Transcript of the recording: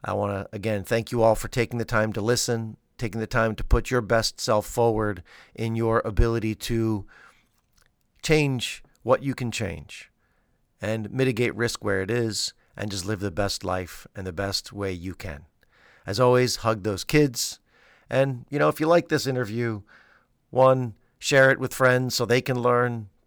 I wanna, again, thank you all for taking the time to listen. Taking the time to put your best self forward in your ability to change what you can change and mitigate risk where it is and just live the best life and the best way you can. As always, hug those kids. And, you know, if you like this interview, one, share it with friends so they can learn.